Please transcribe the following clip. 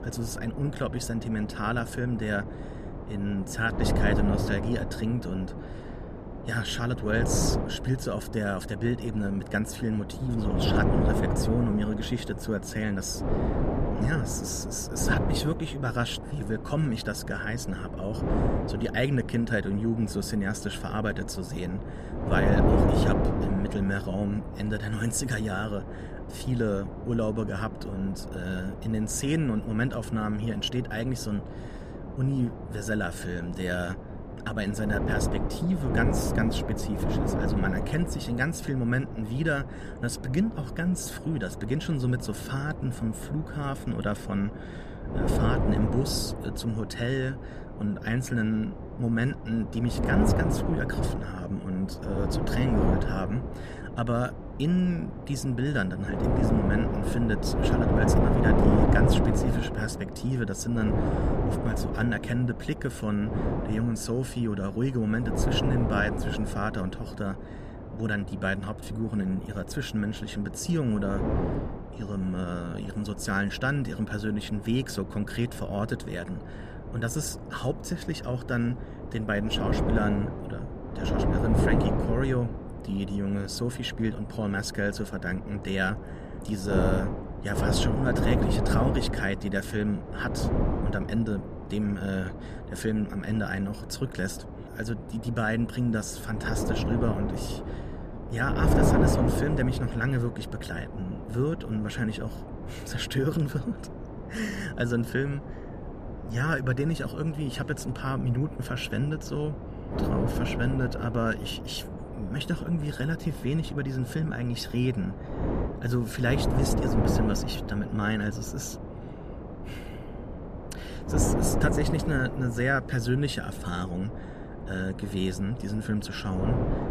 Also es ist ein unglaublich sentimentaler Film, der in Zärtlichkeit und Nostalgie ertrinkt und ja, Charlotte Wells spielt so auf der auf der Bildebene mit ganz vielen Motiven so aus Schatten und Reflexionen um ihre Geschichte zu erzählen. Das, ja, es, ist, es, es hat mich wirklich überrascht, wie willkommen ich das geheißen habe, auch so die eigene Kindheit und Jugend so cineastisch verarbeitet zu sehen, weil auch ich habe im Mittelmeerraum Ende der 90er Jahre viele Urlaube gehabt und äh, in den Szenen und Momentaufnahmen hier entsteht eigentlich so ein universeller Film, der... Aber in seiner Perspektive ganz, ganz spezifisch ist. Also man erkennt sich in ganz vielen Momenten wieder und das beginnt auch ganz früh. Das beginnt schon so mit so Fahrten vom Flughafen oder von äh, Fahrten im Bus äh, zum Hotel und einzelnen Momenten, die mich ganz, ganz früh ergriffen haben und äh, zu Tränen gerührt haben. Aber in diesen Bildern dann halt in diesen Momenten findet Charlotte Wells immer wieder die ganz spezifische Perspektive, das sind dann oftmals so anerkennende Blicke von der jungen Sophie oder ruhige Momente zwischen den beiden, zwischen Vater und Tochter, wo dann die beiden Hauptfiguren in ihrer zwischenmenschlichen Beziehung oder ihrem äh, ihrem sozialen Stand, ihrem persönlichen Weg so konkret verortet werden. Und das ist hauptsächlich auch dann den beiden Schauspielern oder der Schauspielerin Frankie Corio die die junge Sophie spielt und Paul Maskell zu verdanken, der diese ja fast schon unerträgliche Traurigkeit, die der Film hat und am Ende, dem äh, der Film am Ende einen auch zurücklässt. Also die, die beiden bringen das fantastisch rüber und ich ja, After Sun ist so ein Film, der mich noch lange wirklich begleiten wird und wahrscheinlich auch zerstören wird. Also ein Film, ja, über den ich auch irgendwie, ich habe jetzt ein paar Minuten verschwendet so drauf verschwendet, aber ich, ich möchte auch irgendwie relativ wenig über diesen Film eigentlich reden. Also vielleicht wisst ihr so ein bisschen, was ich damit meine. Also es ist... Es ist, es ist tatsächlich eine, eine sehr persönliche Erfahrung äh, gewesen, diesen Film zu schauen,